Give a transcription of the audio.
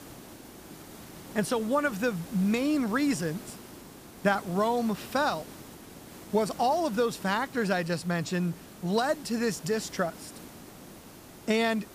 And so, one of the main reasons that Rome fell was all of those factors I just mentioned led to this distrust. And